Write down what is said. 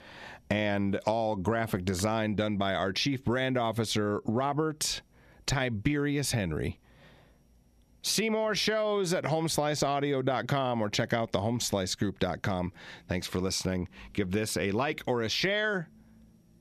And all graphic design done by our chief brand officer, Robert Tiberius Henry. See more shows at homesliceaudio.com or check out the homeslicegroup.com. Thanks for listening. Give this a like or a share,